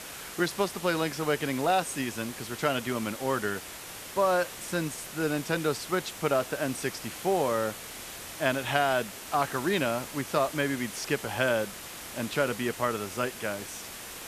we were supposed to play links awakening last season because we're trying to do them in order but since the nintendo switch put out the n64 and it had ocarina we thought maybe we'd skip ahead and try to be a part of the zeitgeist